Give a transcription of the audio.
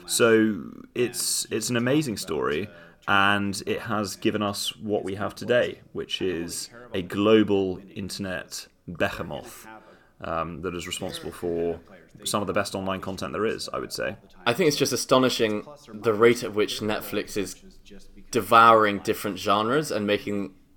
So it's, it's an amazing story. And it has given us what we have today, which is a global internet behemoth um, that is responsible for some of the best online content there is, I would say. I think it's just astonishing the rate at which Netflix is devouring different genres and making